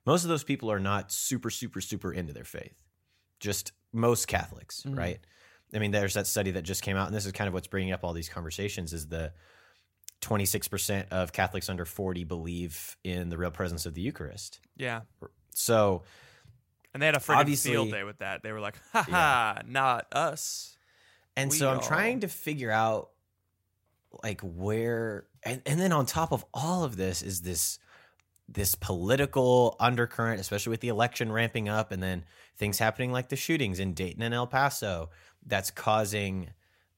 most of those people are not super super super into their faith. Just most Catholics, mm-hmm. right? I mean there's that study that just came out and this is kind of what's bringing up all these conversations is the 26% of Catholics under 40 believe in the real presence of the Eucharist. Yeah. So and they had a field day with that. They were like, "Ha, yeah. not us." And we so are. I'm trying to figure out like where and and then on top of all of this is this this political undercurrent especially with the election ramping up and then things happening like the shootings in Dayton and El Paso. That's causing